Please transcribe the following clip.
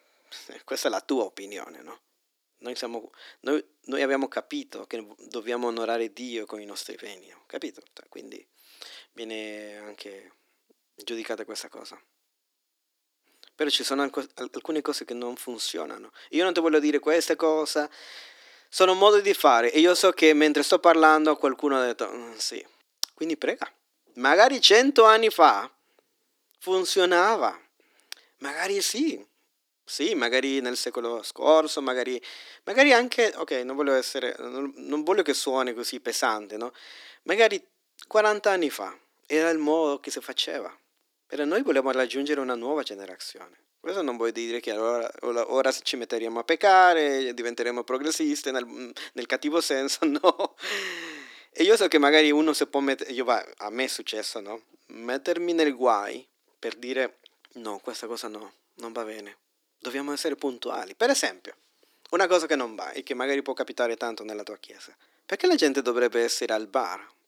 questa è la tua opinione no? noi, siamo, noi noi abbiamo capito che dobbiamo onorare Dio con i nostri beni capito? quindi Viene anche giudicata questa cosa. Però, ci sono alc- alcune cose che non funzionano. Io non ti voglio dire questa cosa. Sono un modo di fare. E io so che mentre sto parlando, qualcuno ha detto. Mm, sì, quindi prega. Magari cento anni fa. Funzionava. Magari sì. Sì, magari nel secolo scorso, magari, magari anche. Ok. Non voglio essere. Non voglio che suoni così pesante. No, magari. 40 anni fa era il modo che si faceva, però noi vogliamo raggiungere una nuova generazione. Questo non vuol dire che allora, ora, ora ci metteremo a peccare diventeremo progressisti, nel, nel cattivo senso. No, e io so che magari uno si può mettere, a me è successo, no? Mettermi nel guai per dire: no, questa cosa no, non va bene. Dobbiamo essere puntuali. Per esempio, una cosa che non va e che magari può capitare tanto nella tua chiesa. Perché la gente dovrebbe essere al bar?